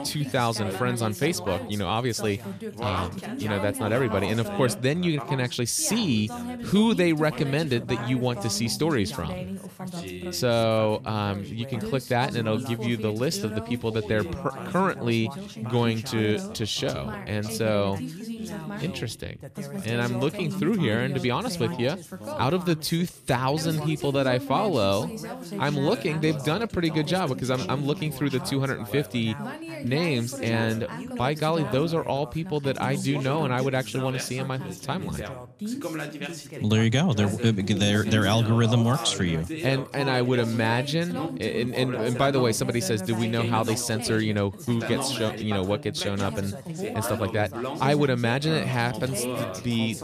two thousand friends on Facebook you know obviously um, you know that's not everybody. And of course then you can actually see who they recommended that you want to see stories from. So, um, you can click that and it'll give you the list of the people that they're per- currently going to, to show. And so, interesting. And I'm looking through here, and to be honest with you, out of the 2,000 people that I follow, I'm looking, they've done a pretty good job because I'm, I'm looking through the 250 names. And by golly, those are all people that I do know and I would actually want to see in my timeline. Well, there you go their, their, their algorithm works for you and and I would imagine and, and and by the way somebody says do we know how they censor you know who gets shown you know what gets shown up and and stuff like that I would imagine it happens to be